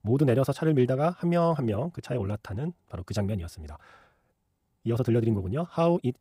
모두 내려서 차를 밀다가 한명한명그 차에 올라타는 바로 그 장면이었습니다. 이어서 들려드린 곡은요. How It